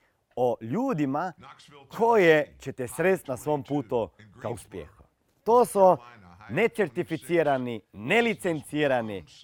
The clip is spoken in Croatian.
o ljudima koje će te sresti na svom putu ka uspjehu. To su so necertificirani, nelicencirani,